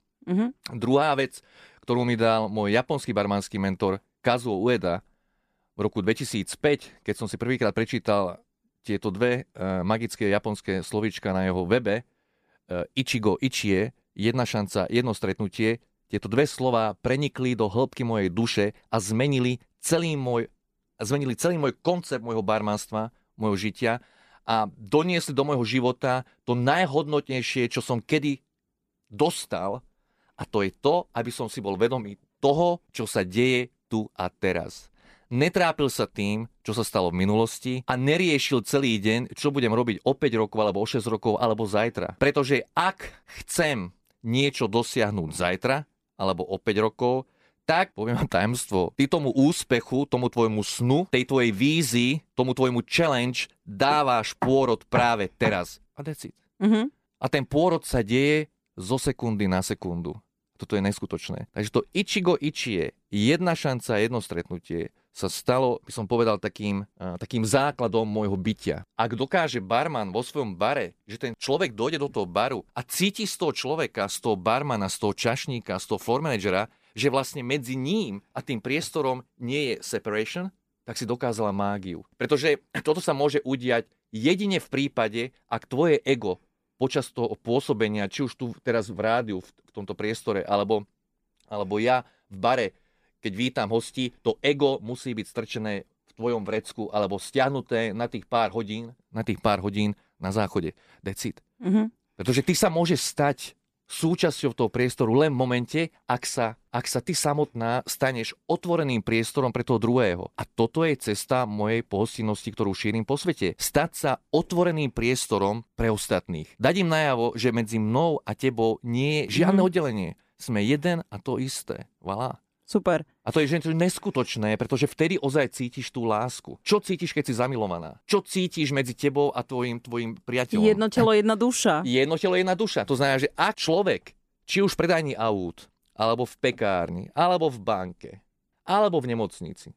Uh-huh. Druhá vec, ktorú mi dal môj japonský barmanský mentor Kazuo Ueda v roku 2005, keď som si prvýkrát prečítal tieto dve e, magické japonské slovička na jeho webe, e, Ichigo Ichie, jedna šanca, jedno stretnutie, tieto dve slova prenikli do hĺbky mojej duše a zmenili celý môj, zmenili celý môj koncept môjho barmanstva, Mojho žitia a doniesli do môjho života to najhodnotnejšie, čo som kedy dostal, a to je to, aby som si bol vedomý toho, čo sa deje tu a teraz. Netrápil sa tým, čo sa stalo v minulosti, a neriešil celý deň, čo budem robiť o 5 rokov alebo o 6 rokov alebo zajtra. Pretože ak chcem niečo dosiahnuť zajtra alebo o 5 rokov tak poviem vám tajemstvo. Ty tomu úspechu, tomu tvojmu snu, tej tvojej vízi, tomu tvojmu challenge dáváš pôrod práve teraz. A decit. Mm-hmm. A ten pôrod sa deje zo sekundy na sekundu. Toto je neskutočné. Takže to ichigo ichie, jedna šanca, jedno stretnutie sa stalo, by som povedal, takým, uh, takým základom môjho bytia. Ak dokáže barman vo svojom bare, že ten človek dojde do toho baru a cíti z toho človeka, z toho barmana, z toho čašníka, z toho floor že vlastne medzi ním a tým priestorom nie je separation, tak si dokázala mágiu. Pretože toto sa môže udiať jedine v prípade, ak tvoje ego počas toho pôsobenia, či už tu teraz v rádiu v tomto priestore, alebo, alebo ja v bare, keď vítam hosti, to ego musí byť strčené v tvojom vrecku, alebo stiahnuté na tých pár hodín, na tých pár hodín na záchode decit. Mm-hmm. Pretože ty sa môže stať súčasťou v toho priestoru len v momente, ak sa, ak sa ty samotná staneš otvoreným priestorom pre toho druhého. A toto je cesta mojej pohostinnosti, ktorú šírim po svete. Stať sa otvoreným priestorom pre ostatných. Dať im najavo, že medzi mnou a tebou nie je žiadne oddelenie. Sme jeden a to isté. Valá. Super. A to je že to je neskutočné, pretože vtedy ozaj cítiš tú lásku. Čo cítiš, keď si zamilovaná? Čo cítiš medzi tebou a tvojim, tvojím priateľom? Jedno telo, jedna duša. Jedno telo, jedna duša. To znamená, že a človek, či už predajní aut, alebo v pekárni, alebo v banke, alebo v nemocnici,